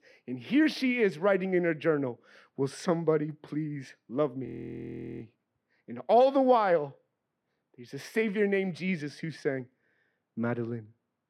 And here she is writing in her journal Will somebody please love me? And all the while, there's a savior named Jesus who sang, Madeline, I love